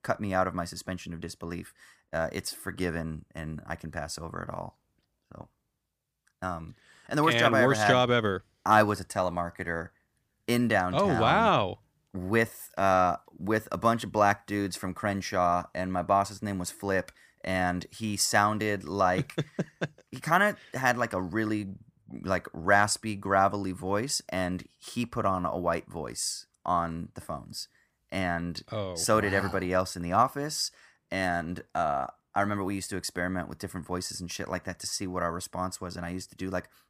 cut me out of my suspension of disbelief, uh, it's forgiven and I can pass over it all. So, um, and the worst and job worst I ever job had worst job ever I was a telemarketer in downtown. Oh wow! With uh, with a bunch of black dudes from Crenshaw, and my boss's name was Flip, and he sounded like he kind of had like a really like raspy, gravelly voice, and he put on a white voice on the phones. And oh, so did everybody else in the office. And uh, I remember we used to experiment with different voices and shit like that to see what our response was. And I used to do like